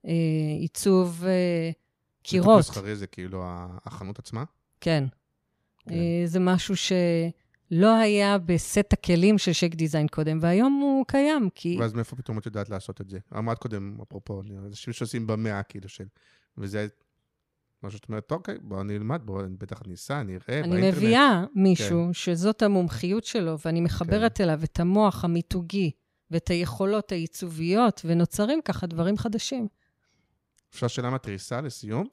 עיצוב uh, uh, קירות. זה כאילו החנות עצמה? כן. Uh, זה משהו שלא היה בסט הכלים של שייק דיזיין קודם, והיום הוא קיים, כי... ואז מאיפה פתאום את יודעת לעשות את זה? אמרת קודם, אפרופו, אנשים שעושים במאה, כאילו, של... וזה היה... משהו שאת אומרת, אוקיי, בוא נלמד, בוא, אני בטח ניסע, באינטרנט... אני, אראה אני מביאה מישהו כן. שזאת המומחיות שלו, ואני מחברת כן. אליו את המוח המיתוגי, ואת היכולות העיצוביות, ונוצרים ככה דברים חדשים. אפשר שאלה מתריסה לסיום?